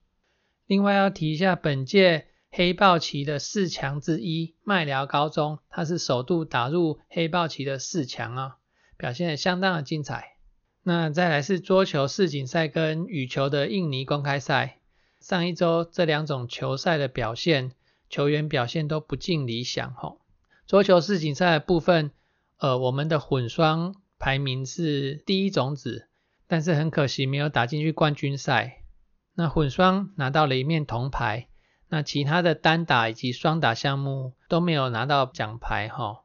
。另外要提一下，本届黑豹旗的四强之一麦聊高中，它是首度打入黑豹旗的四强啊，表现也相当的精彩。那再来是桌球世锦赛跟羽球的印尼公开赛，上一周这两种球赛的表现，球员表现都不尽理想。哦，桌球世锦赛的部分。呃，我们的混双排名是第一种子，但是很可惜没有打进去冠军赛。那混双拿到了一面铜牌，那其他的单打以及双打项目都没有拿到奖牌哈